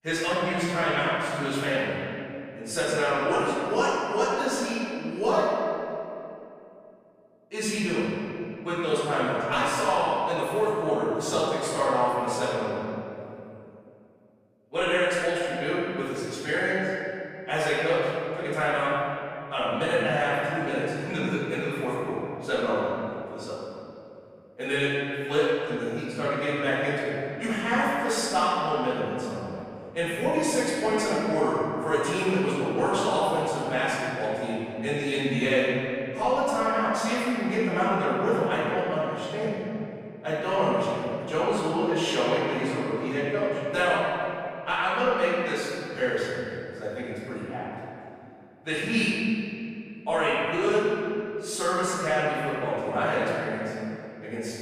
his unused timeouts to his family and sets it out on the. What, what, what does he what is he doing with those timeouts? I saw in the fourth quarter, the Celtics start off on a 7-0 run. What did Eric Spolster do with his experience as a coach? Took a timeout about a minute and a half, two minutes into the, into the fourth quarter, 7-0 run for the Celtics. And then it flipped and the heat started getting back into it. You have to stop momentum at some point. And 46 points in a quarter for a team that was the worst offensive basketball team in the NBA, call a timeout. See if you can get them out of their rhythm. I don't understand it. I don't understand it. But Joe Mazzulla is showing that he's a rookie head coach. Now, I, I'm going to make this comparison here because I think it's pretty apt the heat are a good service academy football team i had experience against